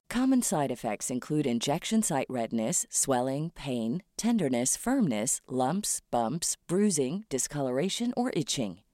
Common side effects include injection site redness, swelling, pain, tenderness, firmness, lumps, bumps, bruising, discoloration, or itching.